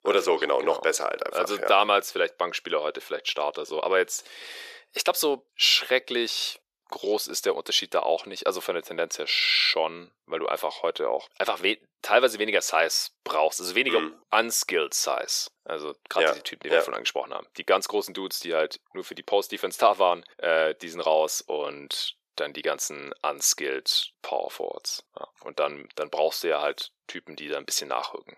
Oder also so, genau, genau, noch besser halt einfach. Also, ja. damals vielleicht Bankspieler, heute vielleicht Starter, so. Aber jetzt, ich glaube, so schrecklich groß ist der Unterschied da auch nicht. Also von der Tendenz her schon, weil du einfach heute auch einfach we- teilweise weniger Size brauchst. Also weniger mm. unskilled Size. Also gerade ja. die Typen, die wir ja. vorhin angesprochen haben. Die ganz großen Dudes, die halt nur für die Post-Defense-Tar waren, äh, die sind raus und dann die ganzen unskilled Power-Forwards. Ja. Und dann, dann brauchst du ja halt Typen, die da ein bisschen nachrücken.